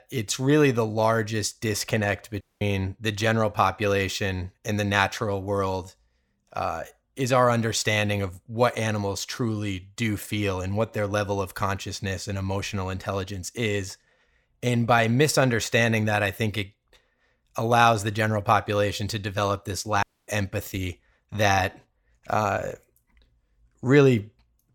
it's really the largest disconnect between the general population and the natural world uh, is our understanding of what animals truly do feel and what their level of consciousness and emotional intelligence is. And by misunderstanding that, I think it Allows the general population to develop this lack empathy that uh, really